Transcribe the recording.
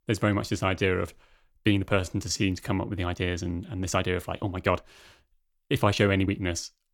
There's very much this idea of being the person to seem to come up with the ideas and, and this idea of like, oh my God, if I show any weakness,